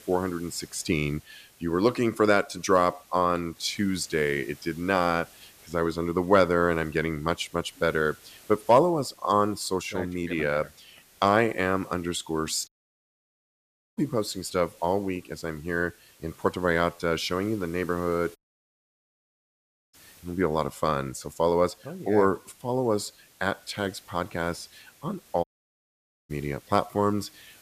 if you were looking for that to drop on tuesday it did not cuz i was under the weather and i'm getting much much better but follow us on social I media I am underscore Steve be posting stuff all week as I'm here in Puerto Vallarta, showing you the neighborhood, It'll be a lot of fun. So follow us oh, yeah. or follow us at Tags Podcasts on all media platforms.